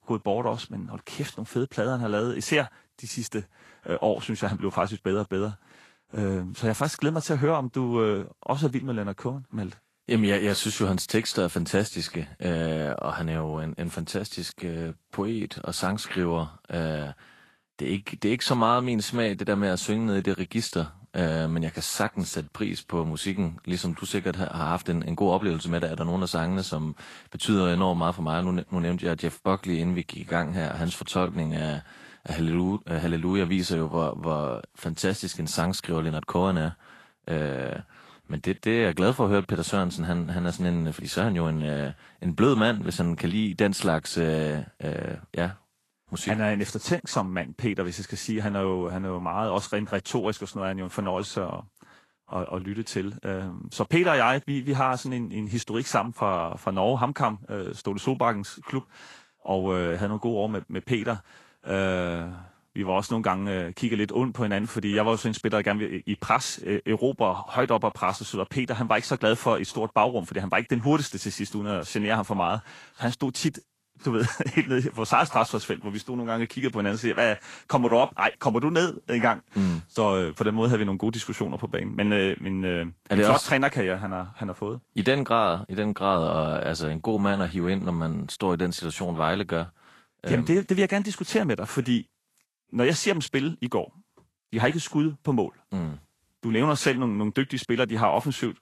gået bort også, men hold kæft, nogle fede plader, han har lavet. Især de sidste øh, år, synes jeg, han blev faktisk bedre og bedre. Øh, så jeg er faktisk glæder mig til at høre, om du øh, også er vild med Lennart Kohn, Jamen, jeg, jeg synes jo, hans tekster er fantastiske, øh, og han er jo en, en fantastisk øh, poet og sangskriver. Øh, det, er ikke, det er ikke så meget min smag, det der med at synge ned i det register men jeg kan sagtens sætte pris på musikken, ligesom du sikkert har haft en god oplevelse med det, at der er nogle af sangene, som betyder enormt meget for mig. Nu nævnte jeg Jeff Buckley, inden vi gik i gang her, hans fortolkning af Hallelujah viser jo, hvor fantastisk en sangskriver Leonard Cohen er. Men det det er jeg glad for at have hørt, Peter Sørensen, han, han er sådan en, fordi så er han jo en, en blød mand, hvis han kan lide den slags, ja... Musik. Han er en eftertænksom mand, Peter, hvis jeg skal sige. Han er, jo, han er jo meget, også rent retorisk og sådan noget, han er jo en fornøjelse at, at, at, at lytte til. Så Peter og jeg, vi, vi har sådan en, en historik sammen fra, fra Norge, Hamkamp, Stolte Solbakkens klub, og havde nogle gode år med, med Peter. Vi var også nogle gange kigget lidt ondt på hinanden, fordi jeg var jo sådan en spiller, der gerne ville i pres Europa, højt op af pres, og så var Peter, han var ikke så glad for et stort bagrum, fordi han var ikke den hurtigste til sidst, uden at genere ham for meget. Så han stod tit du ved helt nede på Sarstråsforsfelt hvor vi stod nogle gange og kiggede på hinanden og siger, hvad kommer du op? Nej, kommer du ned engang? gang. Mm. Så øh, på den måde havde vi nogle gode diskussioner på banen. Men øh, min øh, en er træner også trænerkarriere han har han har fået i den grad i den grad og, altså en god mand at hive ind når man står i den situation Vejle gør. Øh... Jamen det, det vil jeg gerne diskutere med dig, fordi når jeg ser dem spille i går, de har ikke et skud på mål. Mm. Du nævner selv nogle, nogle dygtige spillere, de har offensivt.